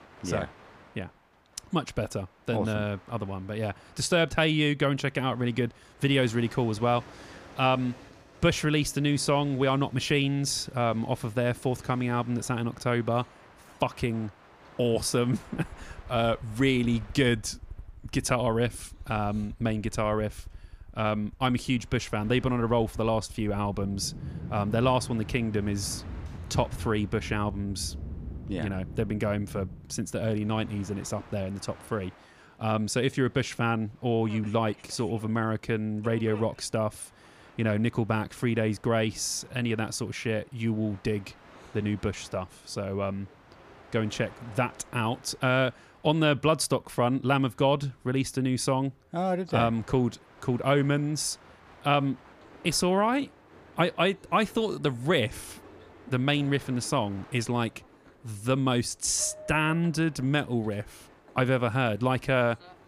So yeah, yeah. much better than the awesome. uh, other one. But yeah, Disturbed, hey you, go and check it out. Really good Video's really cool as well. Um Bush released a new song, "We Are Not Machines," um, off of their forthcoming album that's out in October fucking awesome uh really good guitar riff um main guitar riff um I'm a huge bush fan they've been on a roll for the last few albums um their last one the kingdom is top 3 bush albums yeah you know they've been going for since the early 90s and it's up there in the top 3 um so if you're a bush fan or you like sort of american radio rock stuff you know nickelback 3 days grace any of that sort of shit you will dig the new bush stuff so um Go and check that out. Uh, on the bloodstock front, Lamb of God released a new song oh, did um, called called Omens. Um, it's all right. I, I I thought that the riff, the main riff in the song, is like the most standard metal riff I've ever heard. Like a,